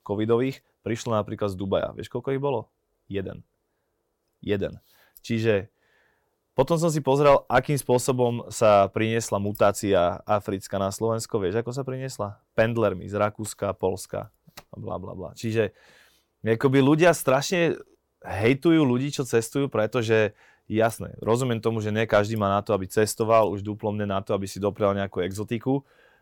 covidových prišlo napríklad z Dubaja. Vieš koľko ich bolo? Jeden. Jeden. Čiže... Potom som si pozrel, akým spôsobom sa priniesla mutácia africká na Slovensko. Vieš, ako sa priniesla? Pendlermi z Rakúska, Polska bla, bla, bla. Čiže akoby ľudia strašne hejtujú ľudí, čo cestujú, pretože jasné, rozumiem tomu, že nie každý má na to, aby cestoval, už dúplomne na to, aby si doprel nejakú exotiku,